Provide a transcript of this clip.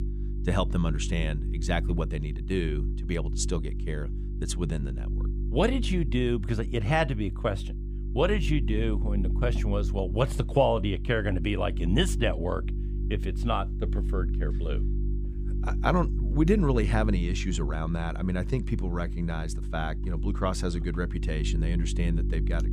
10% to help them understand exactly what they need to do to be able to still get care that's within the network what did you do because it had to be a question what did you do when the question was, well, what's the quality of care going to be like in this network if it's not the preferred care blue? I, I don't, we didn't really have any issues around that. i mean, i think people recognize the fact, you know, blue cross has a good reputation. they understand that they've got,